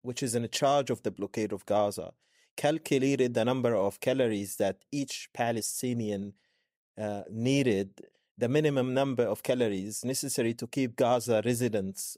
which is in charge of the blockade of Gaza, calculated the number of calories that each Palestinian uh, needed, the minimum number of calories necessary to keep Gaza residents